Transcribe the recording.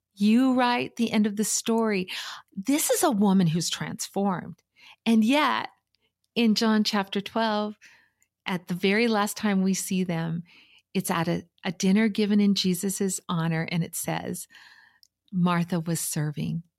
You write the end of the story. This is a woman who's transformed. And yet, in John chapter 12, at the very last time we see them, it's at a, a dinner given in Jesus's honor and it says Martha was serving.